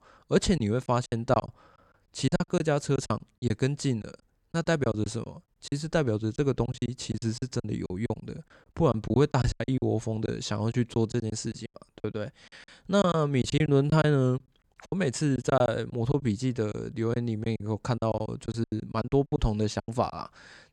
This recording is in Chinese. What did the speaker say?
，而且你会发现到其他各家车厂也跟进了，那代表着什么？其实代表着这个东西其实是真的有用的，不然不会大家一窝蜂的想要去做这件事情嘛，对不对？那米其林轮胎呢？我每次在摩托笔记的留言里面也有看到，就是蛮多不同的想法啦